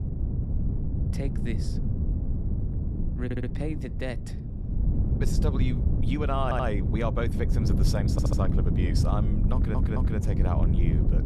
Take this. Repay the debt. Mrs. W, you and I, we are both victims of the same cycle of abuse. I'm not going to take it out on you, but